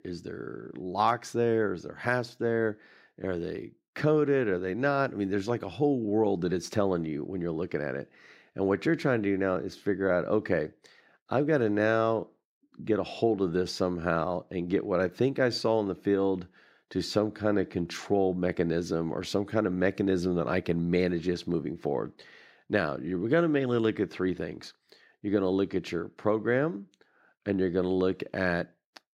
is there locks there is there hash there are they coated are they not i mean there's like a whole world that it's telling you when you're looking at it and what you're trying to do now is figure out okay i've got to now get a hold of this somehow and get what i think i saw in the field to some kind of control mechanism or some kind of mechanism that i can manage this moving forward now we're going to mainly look at three things you're going to look at your program and you're going to look at